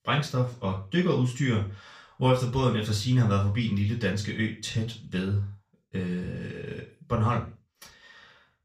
og dykkerudstyr hvor efter båden efter Sina har været forbi den lille danske ø tæt ved øh, Bornholm,